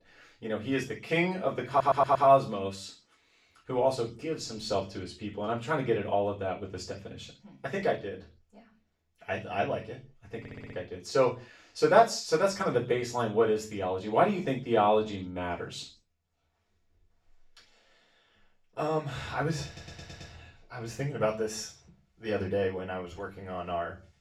you know, he is the king of the cosmos who also gives himself to his people. And I'm trying to get at all of that with this definition. Mm-hmm. I think I did. Yeah. I, th- I like it. I think I did. So, so that's so that's kind of the baseline. What is theology? Why do you think theology matters? Um, I was I was thinking about this the other day when I was working on our